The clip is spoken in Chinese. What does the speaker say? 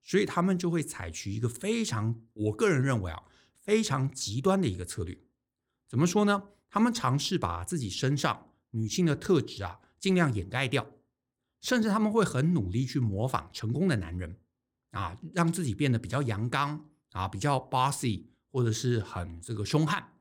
所以他们就会采取一个非常，我个人认为啊。非常极端的一个策略，怎么说呢？他们尝试把自己身上女性的特质啊，尽量掩盖掉，甚至他们会很努力去模仿成功的男人啊，让自己变得比较阳刚啊，比较 bossy 或者是很这个凶悍